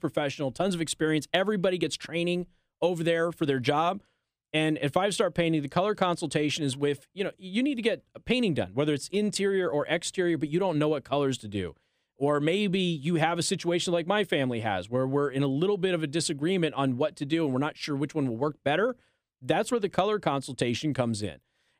professional tons of experience everybody gets training over there for their job and at five star painting the color consultation is with you know you need to get a painting done whether it's interior or exterior but you don't know what colors to do or maybe you have a situation like my family has where we're in a little bit of a disagreement on what to do and we're not sure which one will work better that's where the color consultation comes in